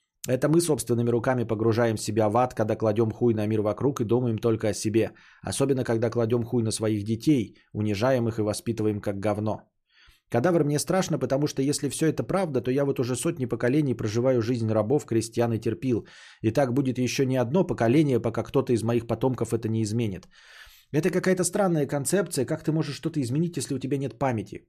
Это мы собственными руками погружаем себя в ад, когда кладем хуй на мир вокруг и думаем только о себе. Особенно, когда кладем хуй на своих детей, унижаем их и воспитываем как говно. Кадавр мне страшно, потому что если все это правда, то я вот уже сотни поколений проживаю жизнь рабов, крестьян и терпил. И так будет еще не одно поколение, пока кто-то из моих потомков это не изменит. Это какая-то странная концепция, как ты можешь что-то изменить, если у тебя нет памяти.